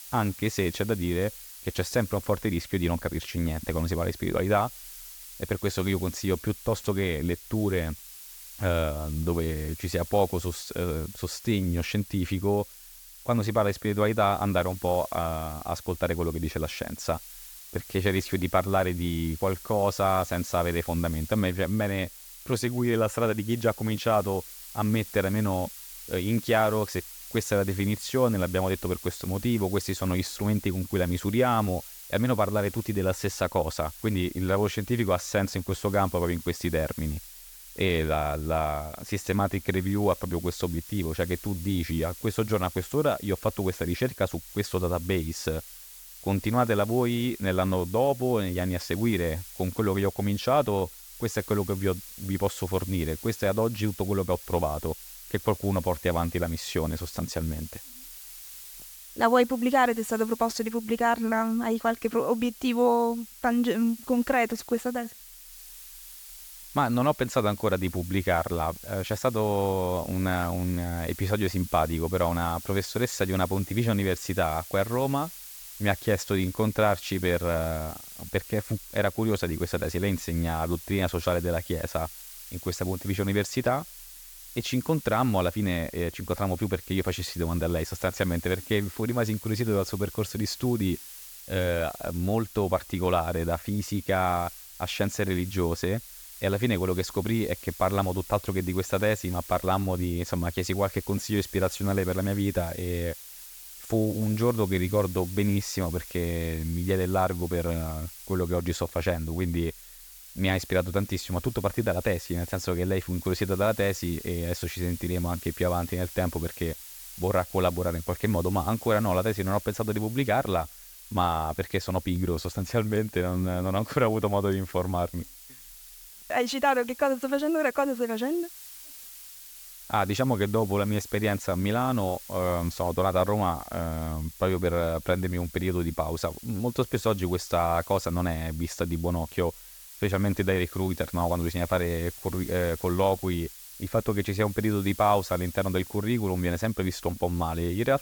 anche se c'è da dire che c'è sempre un forte rischio di non capirci niente quando si parla di spiritualità è per questo che io consiglio piuttosto che letture eh, dove ci sia poco sostegno scientifico quando si parla di spiritualità andare un po' a ascoltare quello che dice la scienza perché c'è il rischio di parlare di qualcosa senza avere fondamento a me è cioè, bene proseguire la strada di chi già ha cominciato a mettere almeno eh, in chiaro se questa è la definizione l'abbiamo detto per questo motivo, questi sono gli strumenti con cui la misuriamo e almeno parlare tutti della stessa cosa quindi il lavoro scientifico ha senso in questo campo proprio in questi termini e la, la systematic review ha proprio questo obiettivo, cioè che tu dici a questo giorno, a quest'ora, io ho fatto questa ricerca su questo database continuatela voi nell'anno dopo negli anni a seguire con quello che io ho cominciato questo è quello che vi, ho, vi posso fornire, questo è ad oggi tutto quello che ho trovato, che qualcuno porti avanti la missione sostanzialmente. La vuoi pubblicare? Ti è stato proposto di pubblicarla? Hai qualche pro- obiettivo tang- concreto su questa tesi? Ma non ho pensato ancora di pubblicarla. C'è stato un, un episodio simpatico, però una professoressa di una pontificia università qui a Roma... Mi ha chiesto di incontrarci per, perché fu, era curiosa di questa tesi. Lei insegna dottrina sociale della Chiesa in questa Pontificia Università e ci incontrammo. Alla fine, eh, ci incontrammo più perché io facessi domande a lei, sostanzialmente, perché fu rimasto incuriosito dal suo percorso di studi eh, molto particolare, da fisica a scienze religiose. E alla fine quello che scoprì è che parlammo tutt'altro che di questa tesi, ma parlammo di, insomma, chiesi qualche consiglio ispirazionale per la mia vita. e... Fu un giorno che ricordo benissimo perché mi diede largo per quello che oggi sto facendo, quindi mi ha ispirato tantissimo. Tutto partì dalla tesi, nel senso che lei fu incuriosita dalla tesi e adesso ci sentiremo anche più avanti nel tempo perché vorrà collaborare in qualche modo, ma ancora no, la tesi non ho pensato di pubblicarla, ma perché sono pigro sostanzialmente non, non ho ancora avuto modo di informarmi. Hai citato che cosa sto facendo ora? Cosa stai facendo? Ah, diciamo che dopo la mia esperienza a Milano, eh, sono tornato a Roma eh, proprio per prendermi un periodo di pausa. Molto spesso oggi questa cosa non è vista di buon occhio, specialmente dai recruiter, no? quando bisogna fare cur- eh, colloqui. Il fatto che ci sia un periodo di pausa all'interno del curriculum viene sempre visto un po' male. In